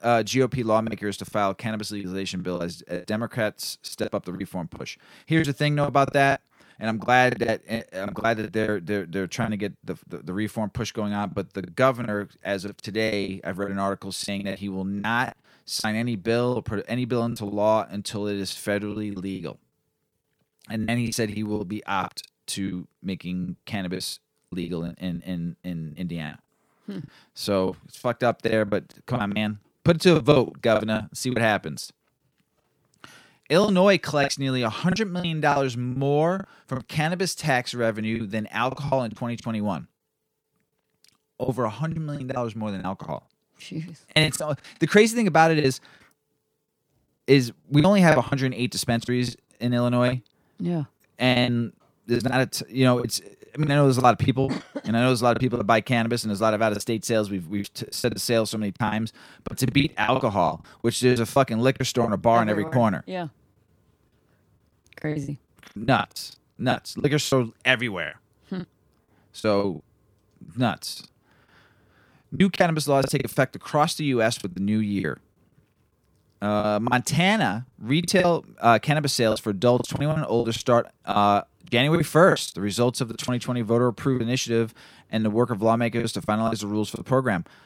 uh, gop lawmakers to file a cannabis legalization bill as, as democrats step up the reform push here's the thing though about that and i'm glad that i'm glad that they're they're, they're trying to get the, the, the reform push going on but the governor as of today i've read an article saying that he will not sign any bill or put any bill into law until it is federally legal and then he said he will be opt to making cannabis legal in, in, in, in indiana hmm. so it's fucked up there but come on man put it to a vote governor Let's see what happens illinois collects nearly $100 million more from cannabis tax revenue than alcohol in 2021 over $100 million more than alcohol Jeez. and it's uh, the crazy thing about it is is we only have 108 dispensaries in illinois yeah and There's not a you know it's I mean I know there's a lot of people and I know there's a lot of people that buy cannabis and there's a lot of out of state sales we've we've said the sales so many times but to beat alcohol which there's a fucking liquor store and a bar in every corner yeah crazy nuts nuts liquor stores everywhere so nuts new cannabis laws take effect across the U S with the new year Uh, Montana retail uh, cannabis sales for adults 21 and older start. January first, the results of the 2020 voter-approved initiative, and the work of lawmakers to finalize the rules for the program.